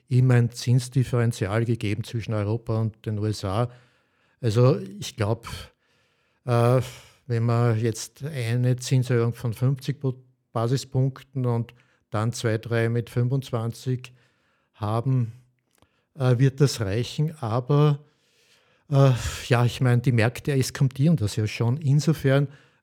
immer ein Zinsdifferenzial gegeben zwischen Europa und den USA. Also ich glaube, wenn man jetzt eine Zinserhöhung von 50 Basispunkten und dann zwei, drei mit 25 haben, äh, wird das reichen. Aber äh, ja, ich meine, die Märkte es kommt und das ja schon insofern,